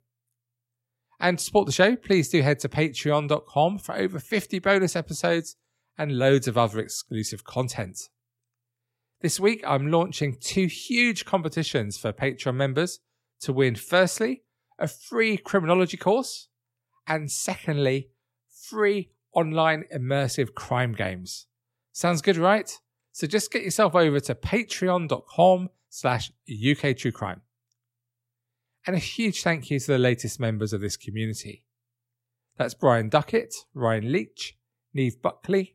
And to support the show, please do head to patreon.com for over 50 bonus episodes and loads of other exclusive content. This week I'm launching two huge competitions for Patreon members to win. Firstly, a free criminology course, and secondly, free online immersive crime games. Sounds good, right? So just get yourself over to patreon.com/slash uk true crime. And a huge thank you to the latest members of this community. That's Brian Duckett, Ryan Leach, Neve Buckley,